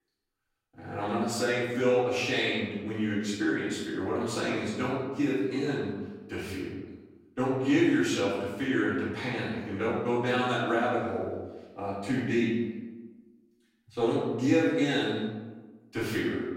and I'm not saying feel ashamed when you experience fear. What I'm saying is don't give in to fear. Don't give yourself to fear and to panic and don't go down that rabbit hole uh, too deep. So don't give in to fear.